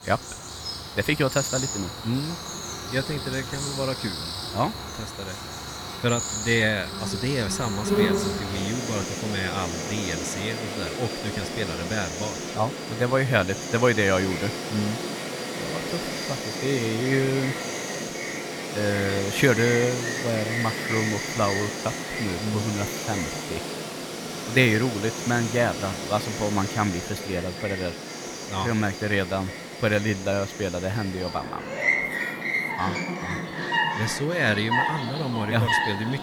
Ja. Yep. Det fick jag testa lite nu. Mm. Jag tänkte det kan väl vara kul. Ja. att testa det. För att det, alltså det är samma spel som till Wii U, bara att du får med all DLC och sådär. Och du kan spela det bärbart. Ja, och det var ju härligt. Det var ju det jag gjorde. Mm. Det var tufft faktiskt. Det är ju... Eh, körde, vad är det, Mushroom och Flower Cup nu mm. på 150. Och det är ju roligt, men jävlar vad alltså, man kan bli frustrerad på det där. Ja. Jag märkte redan. På det lilla jag spelade hände ju och bara man vad fan Men så är det ju med alla de Mario Kart-spel. Det är